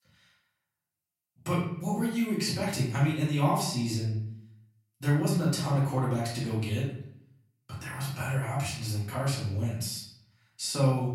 But what were you expecting? I mean, in the offseason, there wasn't a ton of quarterbacks to go get, but there was better options than Carson Wentz. So